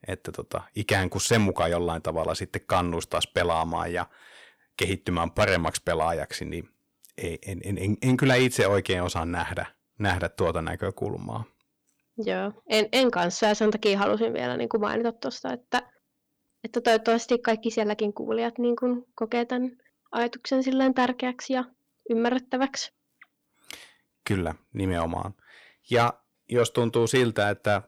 Että, tota, ikään kuin sen mukaan jollain tavalla sitten kannustaisi pelaamaan ja kehittymään paremmaksi pelaajaksi, niin en, en, en, en kyllä itse oikein osaa nähdä nähdä tuota näkökulmaa. Joo, en, en kanssa ja sen takia halusin vielä niin mainita tuosta, että että toivottavasti kaikki sielläkin kuulijat niin kun kokee tämän ajatuksen silleen tärkeäksi ja ymmärrettäväksi. Kyllä, nimenomaan. Ja jos tuntuu siltä, että